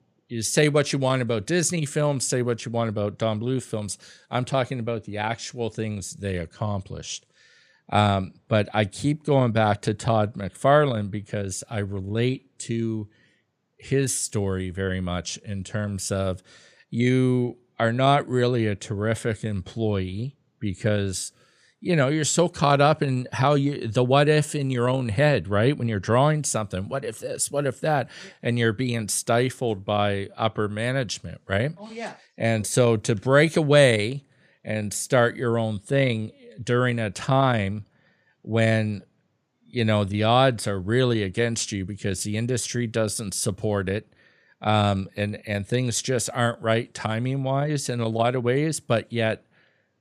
you say what you want about disney films say what you want about don blue films i'm talking about the actual things they accomplished um, but i keep going back to todd McFarland because i relate to his story very much in terms of you are not really a terrific employee because you know you're so caught up in how you the what if in your own head right when you're drawing something what if this what if that and you're being stifled by upper management right oh, yeah. and so to break away and start your own thing during a time when you know the odds are really against you because the industry doesn't support it um and and things just aren't right timing wise in a lot of ways but yet